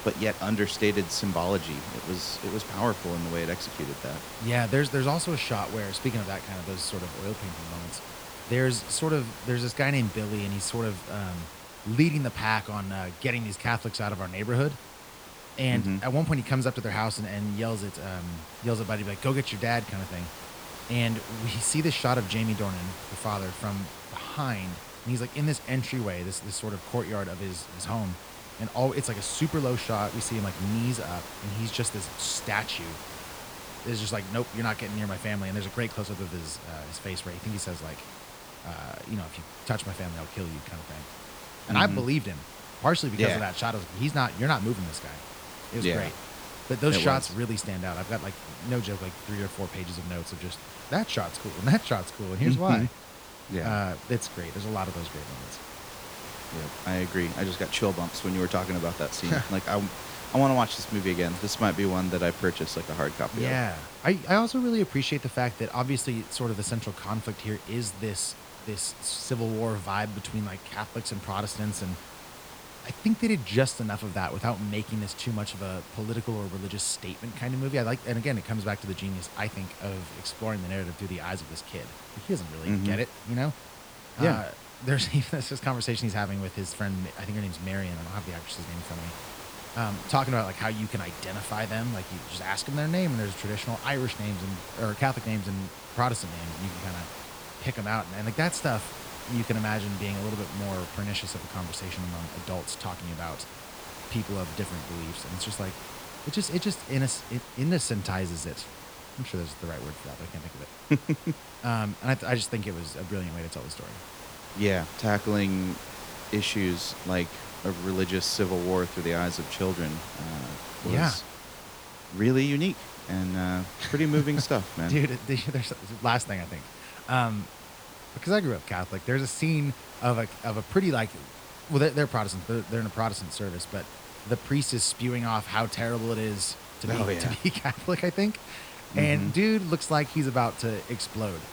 but yet understated symbology. It was it was powerful in the way it executed that. Yeah, there's there's also a shot where speaking of that kind of those sort of oil painting moments, there's sort of there's this guy named Billy, and he's sort of um, leading the pack on uh, getting these Catholics out of our neighborhood. And mm-hmm. at one point, he comes up to their house and, and yells it um, yells at Buddy like, "Go get your dad," kind of thing. And we see this shot of Jamie Dornan, the father, from behind and he's like in this entryway this this sort of courtyard of his his home and all it's like a super low shot we see him like knees up and he's just this statue it's just like nope you're not getting near my family and there's a great close-up of his uh his face right i think he says like uh you know if you touch my family i'll kill you kind of thing and mm-hmm. i believed him partially because yeah. of that shot i was like he's not you're not moving this guy it was yeah. great but those it shots was. really stand out i've got like no joke like three or four pages of notes of just that shot's cool and that shot's cool and here's why Yeah. Uh, it's great. There's a lot of those great moments. Yeah, I agree. I just got chill bumps when you were talking about that scene. like I, I want to watch this movie again. This might be one that I purchased like a hard copy. Yeah. Of. I, I also really appreciate the fact that obviously sort of the central conflict here is this, this civil war vibe between like Catholics and Protestants and, I think they did just enough of that without making this too much of a political or religious statement kind of movie. I like, and again, it comes back to the genius I think of exploring the narrative through the eyes of this kid. Like he doesn't really mm-hmm. get it, you know. Yeah, uh, there's even this conversation he's having with his friend. I think her name's Marion. I don't have the actress's name in front of me. Um, talking about like how you can identify them. Like you just ask them their name, and there's traditional Irish names and or Catholic names and Protestant names, and you can kind of pick them out and, and like that stuff you can imagine being a little bit more pernicious of a conversation among adults talking about people of different beliefs. And it's just like it just it just in it innocentizes it. I'm sure there's the right word for that, but I can't think of it. um and I, th- I just think it was a brilliant way to tell the story. Yeah. Tackling issues like a religious civil war through the eyes of children uh was yeah. really unique and uh pretty moving stuff, man. Dude it, it, there's last thing I think. Um because I grew up Catholic. There's a scene of a of a pretty like well they're, they're Protestant. They're, they're in a Protestant service, but the priest is spewing off how terrible it is to oh, be yeah. to be Catholic, I think. And mm-hmm. dude looks like he's about to explode.